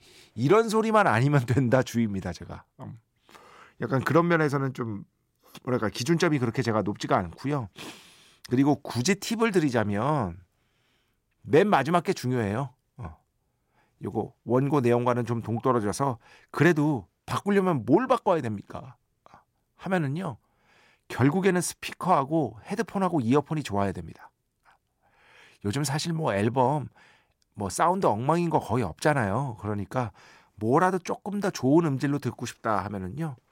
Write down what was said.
이런 소리만 아니면 된다 주의입니다, 제가. 어. 약간 그런 면에서는 좀, 뭐랄까, 기준점이 그렇게 제가 높지가 않고요. 그리고 굳이 팁을 드리자면, 맨 마지막 게 중요해요. 어. 이거 원고 내용과는 좀 동떨어져서, 그래도 바꾸려면 뭘 바꿔야 됩니까? 하면은요, 결국에는 스피커하고 헤드폰하고 이어폰이 좋아야 됩니다. 요즘 사실 뭐 앨범, 뭐 사운드 엉망인 거 거의 없잖아요. 그러니까 뭐라도 조금 더 좋은 음질로 듣고 싶다 하면은요,